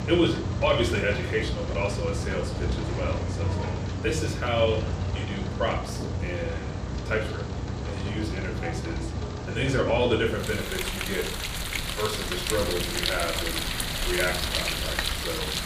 it was obviously educational, but also a sales pitch as well. So it's like, this is how you do props in TypeScript and you use interfaces. And these are all the different benefits you get versus the struggles we have with React prop types. So